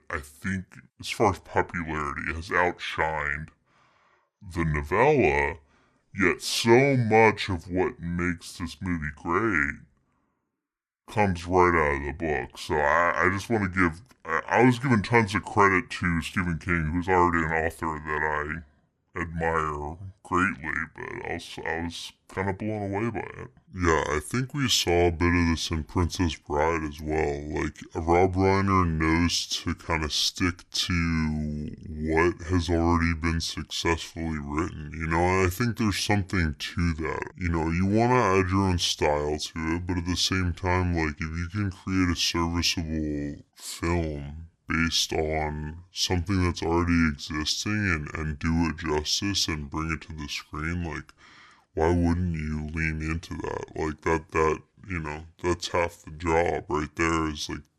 I think as far as popularity has outshined the novella yet so much of what makes this movie great comes right out of the book so I I just want to give I was given tons of credit to Stephen King who's already an author that I Admire greatly, but I was, I was kind of blown away by it. Yeah, I think we saw a bit of this in Princess Bride as well. Like, Rob Reiner knows to kind of stick to what has already been successfully written. You know, and I think there's something to that. You know, you want to add your own style to it, but at the same time, like, if you can create a serviceable film based on something that's already existing and, and do it justice and bring it to the screen, like, why wouldn't you lean into that like that that you know that's half the job right there is like